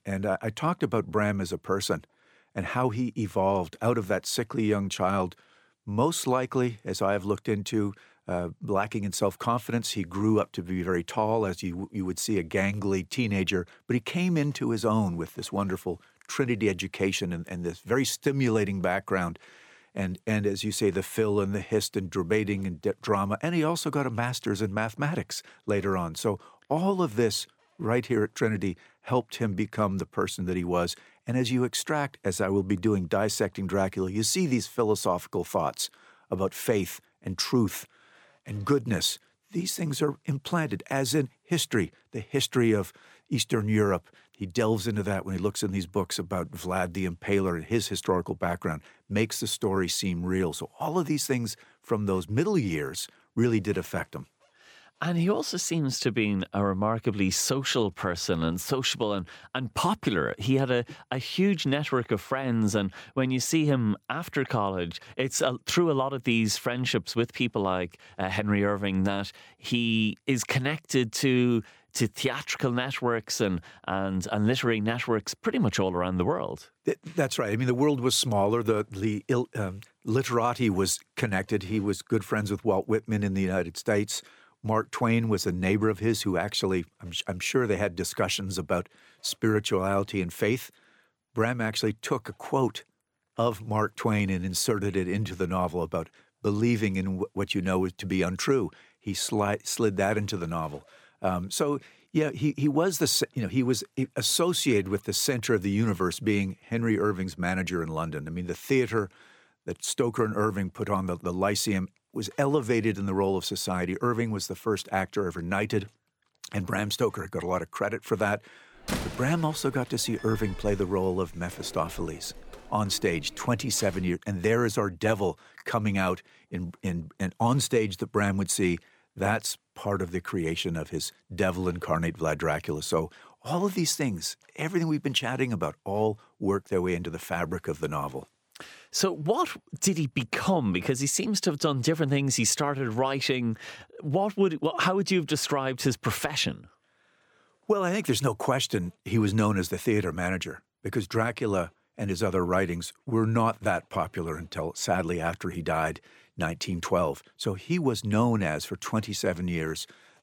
and uh, I talked about Bram as a person and how he evolved out of that sickly young child. Most likely, as I have looked into, uh, lacking in self confidence. He grew up to be very tall, as you you would see a gangly teenager, but he came into his own with this wonderful Trinity education and, and this very stimulating background. And and as you say, the fill and the hist and debating and de- drama. And he also got a master's in mathematics later on. So, all of this right here at Trinity helped him become the person that he was and as you extract as i will be doing dissecting dracula you see these philosophical thoughts about faith and truth and goodness these things are implanted as in history the history of eastern europe he delves into that when he looks in these books about vlad the impaler and his historical background makes the story seem real so all of these things from those middle years really did affect him and he also seems to have been a remarkably social person and sociable and, and popular. He had a, a huge network of friends. And when you see him after college, it's a, through a lot of these friendships with people like uh, Henry Irving that he is connected to to theatrical networks and, and, and literary networks pretty much all around the world. That's right. I mean, the world was smaller, the, the Ill, um, literati was connected. He was good friends with Walt Whitman in the United States. Mark Twain was a neighbor of his who actually I'm, I'm sure they had discussions about spirituality and faith. Bram actually took a quote of Mark Twain and inserted it into the novel about believing in w- what you know to be untrue. He sli- slid that into the novel, um, so yeah, he, he was the, you know he was associated with the center of the universe being henry Irving's manager in London, I mean, the theater that Stoker and Irving put on the, the Lyceum. Was elevated in the role of society. Irving was the first actor ever knighted, and Bram Stoker got a lot of credit for that. But Bram also got to see Irving play the role of Mephistopheles on stage, 27 years. And there is our devil coming out in, in, and on stage that Bram would see. That's part of the creation of his devil incarnate Vlad Dracula. So all of these things, everything we've been chatting about, all work their way into the fabric of the novel so what did he become because he seems to have done different things he started writing what would, how would you have described his profession well i think there's no question he was known as the theater manager because dracula and his other writings were not that popular until sadly after he died 1912 so he was known as for 27 years